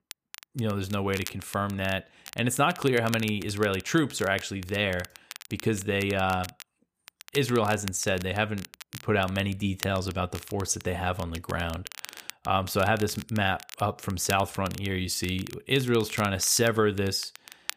you know there's no way to confirm that and it's not clear how many israeli troops are actually there because they uh, israel hasn't said they haven't put out many details about the force that they have on the ground um, so i have this map up from south front here you see israel's trying to sever this